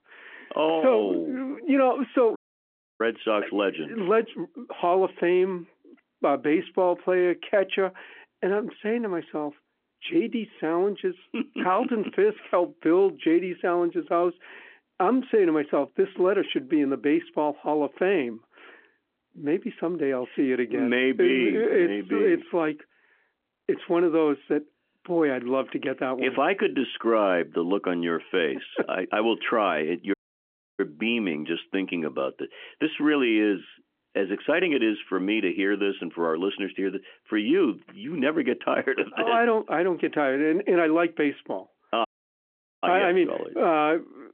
Oh, so, you know, so Red Sox legend, Hall of Fame uh, baseball player, catcher. And I'm saying to myself, J.D. Salinger's, Carlton Fisk helped build J.D. Salinger's house. I'm saying to myself, this letter should be in the Baseball Hall of Fame. Maybe someday I'll see it again. Maybe it's, maybe. it's like, it's one of those that, boy, I'd love to get that one. If I could describe the look on your face, I, I will try. It, you're beaming just thinking about this. This really is. As exciting it is for me to hear this, and for our listeners to hear this, for you, you never get tired of this. Oh, I don't. I don't get tired, and and I like baseball. Oh, yes, I, I mean,